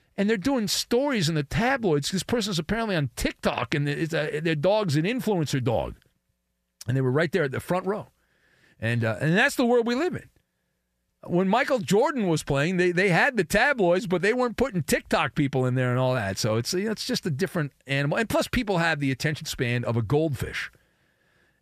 and they're doing stories in the tabloids. This person's apparently on TikTok, and their dog's an influencer dog, and they were right there at the front row, and uh, and that's the world we live in. When Michael Jordan was playing, they they had the tabloids, but they weren't putting TikTok people in there and all that. So it's, you know, it's just a different animal. And plus, people have the attention span of a goldfish.